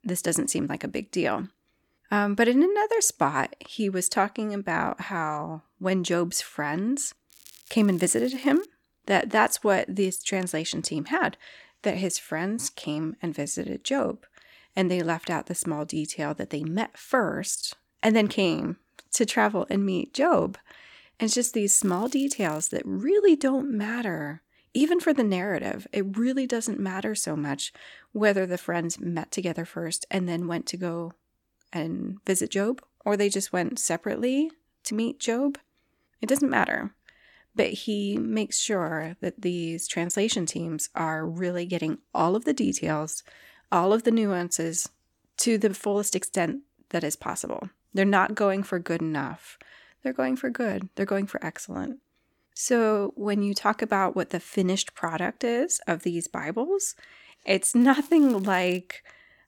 this doesn't seem like a big deal um, but in another spot he was talking about how when job's friends came and visited him that that's what this translation team had that his friends came and visited job and they left out the small detail that they met first and then came to travel and meet job and it's just these small details that really don't matter even for the narrative, it really doesn't matter so much whether the friends met together first and then went to go and visit Job or they just went separately to meet Job. It doesn't matter. But he makes sure that these translation teams are really getting all of the details, all of the nuances to the fullest extent that is possible. They're not going for good enough, they're going for good, they're going for excellent. So, when you talk about what the finished product is of these Bibles, it's nothing like